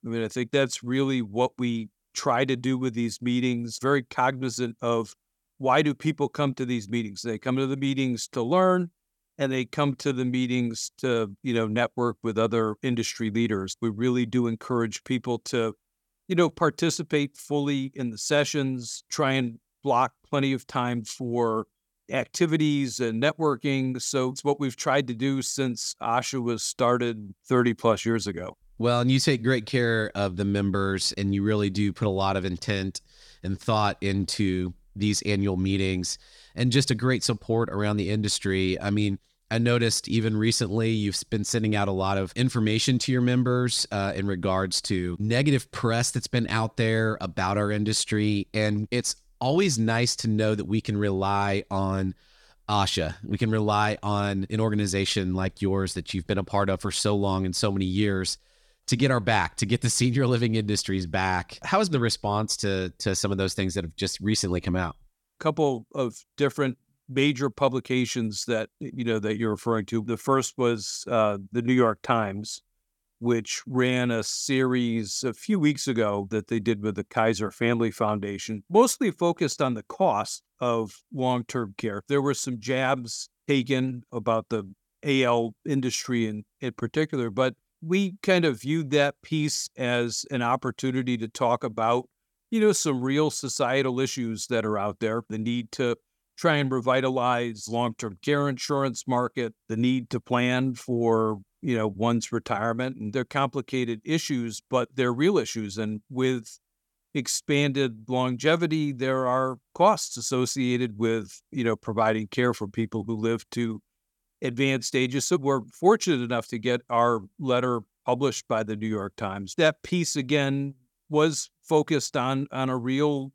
I mean, I think that's really what we try to do with these meetings very cognizant of why do people come to these meetings they come to the meetings to learn and they come to the meetings to you know network with other industry leaders we really do encourage people to you know participate fully in the sessions try and block plenty of time for activities and networking so it's what we've tried to do since Asha was started 30 plus years ago well, and you take great care of the members, and you really do put a lot of intent and thought into these annual meetings and just a great support around the industry. I mean, I noticed even recently you've been sending out a lot of information to your members uh, in regards to negative press that's been out there about our industry. And it's always nice to know that we can rely on Asha. We can rely on an organization like yours that you've been a part of for so long and so many years to get our back to get the senior living industries back how is the response to to some of those things that have just recently come out a couple of different major publications that you know that you're referring to the first was uh, the new york times which ran a series a few weeks ago that they did with the kaiser family foundation mostly focused on the cost of long-term care there were some jabs taken about the al industry in in particular but we kind of viewed that piece as an opportunity to talk about you know some real societal issues that are out there the need to try and revitalize long-term care insurance market the need to plan for you know one's retirement and they're complicated issues but they're real issues and with expanded longevity there are costs associated with you know providing care for people who live to, advanced stages. so we're fortunate enough to get our letter published by the new york times that piece again was focused on on a real